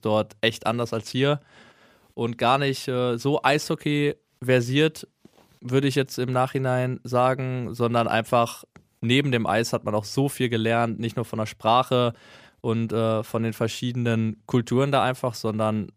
dort echt anders als hier. Und gar nicht äh, so Eishockey-versiert, würde ich jetzt im Nachhinein sagen, sondern einfach. Neben dem Eis hat man auch so viel gelernt, nicht nur von der Sprache und äh, von den verschiedenen Kulturen da einfach, sondern